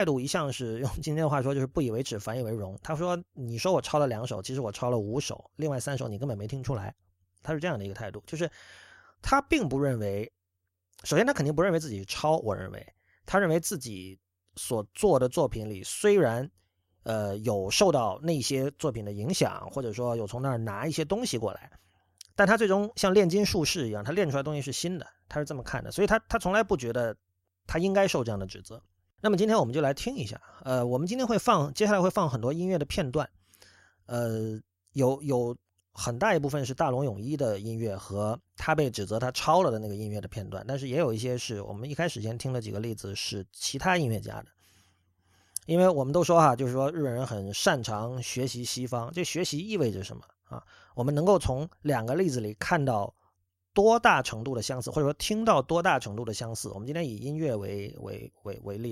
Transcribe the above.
度一向是用今天的话说就是不以为耻反以为荣。他说：“你说我抄了两首，其实我抄了五首，另外三首你根本没听出来。”他是这样的一个态度，就是他并不认为，首先他肯定不认为自己抄。我认为，他认为自己所做的作品里，虽然呃有受到那些作品的影响，或者说有从那儿拿一些东西过来，但他最终像炼金术士一样，他炼出来的东西是新的，他是这么看的。所以他，他他从来不觉得他应该受这样的指责。那么，今天我们就来听一下，呃，我们今天会放，接下来会放很多音乐的片段，呃，有有。很大一部分是大龙泳衣的音乐和他被指责他抄了的那个音乐的片段，但是也有一些是我们一开始先听了几个例子是其他音乐家的，因为我们都说哈、啊，就是说日本人很擅长学习西方，这学习意味着什么啊？我们能够从两个例子里看到多大程度的相似，或者说听到多大程度的相似？我们今天以音乐为为为为例